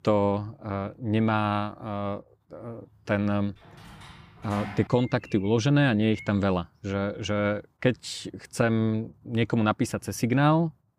uh, nemá uh, ten, uh, tie kontakty uložené a nie je ich tam veľa. Že, že keď chcem niekomu napísať cez signál,